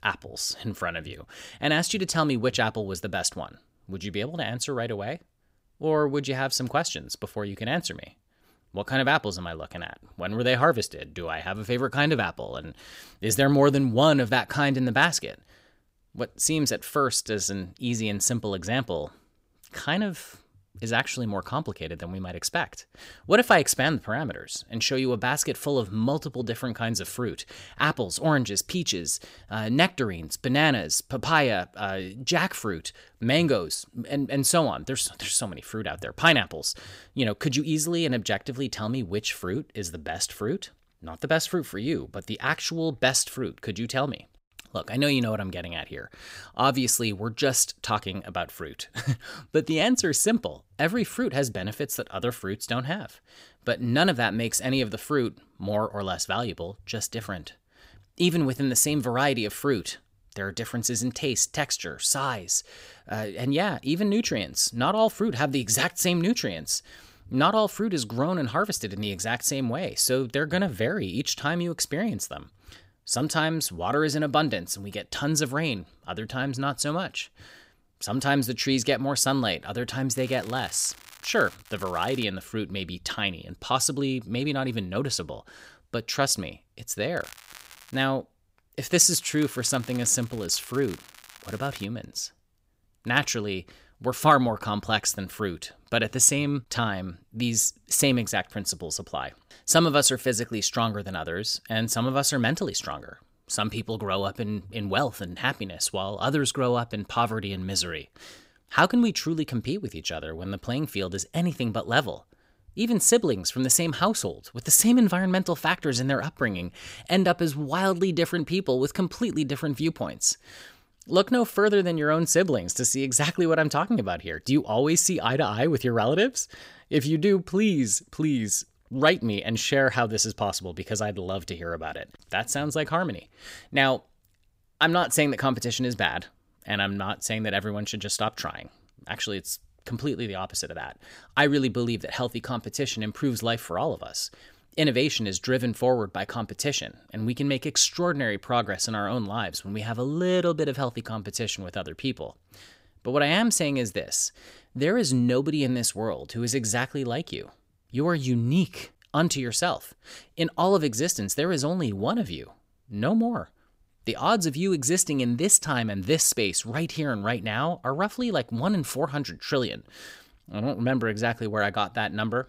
apples in front of you and asked you to tell me which apple was the best one, would you be able to answer right away? Or would you have some questions before you can answer me? What kind of apples am I looking at? When were they harvested? Do I have a favorite kind of apple? And is there more than one of that kind in the basket? What seems at first as an easy and simple example, kind of is actually more complicated than we might expect what if i expand the parameters and show you a basket full of multiple different kinds of fruit apples oranges peaches uh, nectarines bananas papaya uh, jackfruit mangoes and, and so on there's, there's so many fruit out there pineapples you know could you easily and objectively tell me which fruit is the best fruit not the best fruit for you but the actual best fruit could you tell me Look, I know you know what I'm getting at here. Obviously, we're just talking about fruit. but the answer is simple every fruit has benefits that other fruits don't have. But none of that makes any of the fruit, more or less valuable, just different. Even within the same variety of fruit, there are differences in taste, texture, size, uh, and yeah, even nutrients. Not all fruit have the exact same nutrients. Not all fruit is grown and harvested in the exact same way, so they're going to vary each time you experience them. Sometimes water is in abundance and we get tons of rain, other times not so much. Sometimes the trees get more sunlight, other times they get less. Sure, the variety in the fruit may be tiny and possibly maybe not even noticeable, but trust me, it's there. Now, if this is true for something as simple as fruit, what about humans? Naturally, we're far more complex than fruit, but at the same time, these same exact principles apply. Some of us are physically stronger than others, and some of us are mentally stronger. Some people grow up in, in wealth and happiness, while others grow up in poverty and misery. How can we truly compete with each other when the playing field is anything but level? Even siblings from the same household with the same environmental factors in their upbringing end up as wildly different people with completely different viewpoints. Look no further than your own siblings to see exactly what I'm talking about here. Do you always see eye to eye with your relatives? If you do, please, please write me and share how this is possible because I'd love to hear about it. That sounds like harmony. Now, I'm not saying that competition is bad, and I'm not saying that everyone should just stop trying. Actually, it's completely the opposite of that. I really believe that healthy competition improves life for all of us. Innovation is driven forward by competition, and we can make extraordinary progress in our own lives when we have a little bit of healthy competition with other people. But what I am saying is this there is nobody in this world who is exactly like you. You are unique unto yourself. In all of existence, there is only one of you, no more. The odds of you existing in this time and this space right here and right now are roughly like one in 400 trillion. I don't remember exactly where I got that number,